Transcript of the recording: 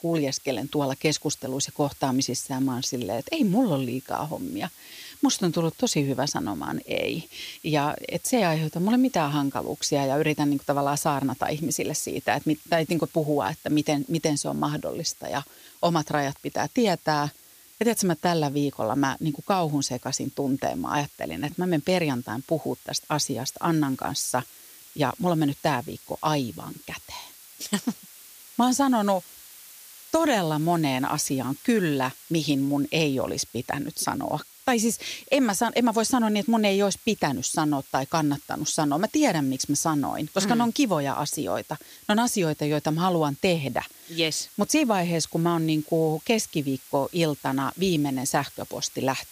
tuolla keskusteluissa ja kohtaamisissa. Ja mä oon silleen, että ei mulla ole liikaa hommia. Musta on tullut tosi hyvä sanomaan ei. Ja et, se ei aiheuta mulle mitään hankaluuksia. Ja yritän niin kuin, tavallaan saarnata ihmisille siitä, että tai, niin kuin, puhua, että miten, miten se on mahdollista. Ja omat rajat pitää tietää. Ja että mä tällä viikolla mä, niin kuin kauhun sekaisin tunteen. Mä ajattelin, että mä menen perjantain puhua tästä asiasta Annan kanssa. Ja mulla on mennyt tämä viikko aivan käteen. Mä oon sanonut todella moneen asiaan kyllä, mihin mun ei olisi pitänyt sanoa. Tai siis en mä, san- en mä voi sanoa niin, että mun ei olisi pitänyt sanoa tai kannattanut sanoa. Mä tiedän, miksi mä sanoin, koska mm. ne on kivoja asioita. Ne on asioita, joita mä haluan tehdä. Yes. Mutta siinä vaiheessa, kun mä oon niinku keskiviikko-iltana, viimeinen sähköposti